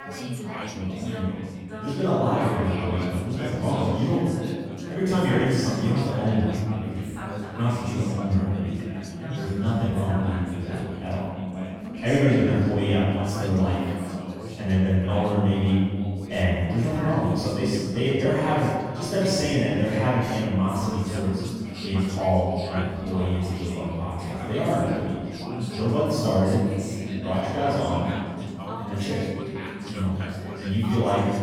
You know, there's been a lot of people have been employees a couple. There's nothing wrong with it. You don't. Every time you're into something, you don't have to own everything. You don't have to be the owner of everything. There's nothing wrong with being an employee at all. Everybody's been an employee at once in their life, and then been an owner maybe. And there's nothing wrong with that. So if they they they're having just them saying that they're having animosity towards being called an employee of the Joe Budden podcast. They are employees. Joe Budden started it. He brought you guys on, and that's it. You know. And you feel like